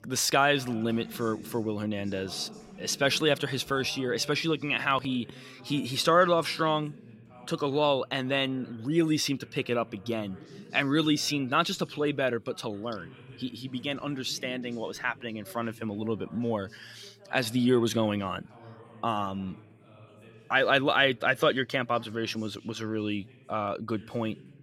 the sky is the limit for for Will Hernandez, especially after his first year, especially looking at how he he he started off strong, took a lull and then really seemed to pick it up again and really seemed not just to play better but to learn. He began understanding what was happening in front of him a little bit more, as the year was going on. Um, I, I I thought your camp observation was was a really uh, good point,